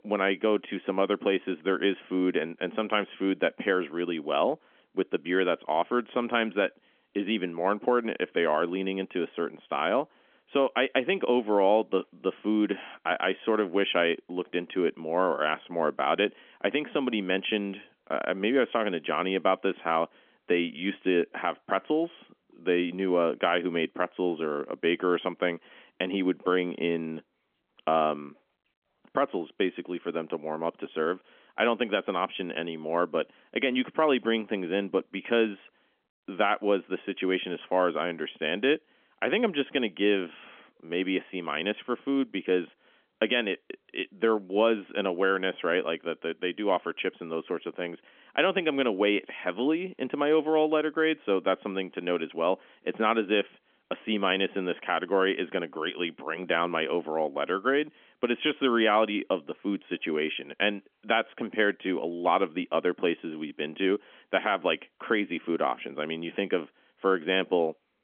when i go to some other places there is food and, and sometimes food that pairs really well with the beer that's offered sometimes that is even more important if they are leaning into a certain style so i, I think overall the, the food I, I sort of wish i looked into it more or asked more about it i think somebody mentioned uh, maybe i was talking to johnny about this how they used to have pretzels they knew a guy who made pretzels or a baker or something and he would bring in um pretzels basically for them to warm up to serve i don't think that's an option anymore but again you could probably bring things in but because that was the situation as far as i understand it i think i'm just going to give maybe a c minus for food because again it it, there was an awareness right like that the, they do offer chips and those sorts of things i don't think i'm going to weigh it heavily into my overall letter grade so that's something to note as well it's not as if a c minus in this category is going to greatly bring down my overall letter grade but it's just the reality of the food situation and that's compared to a lot of the other places we've been to that have like crazy food options i mean you think of for example